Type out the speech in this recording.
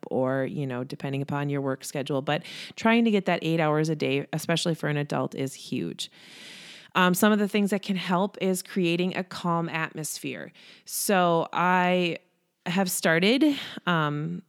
or, you know, depending upon your work schedule. But trying to get that eight hours a day, especially for an adult, is huge. Um, some of the things that can help is creating a calm atmosphere. So, I. Have started. Um,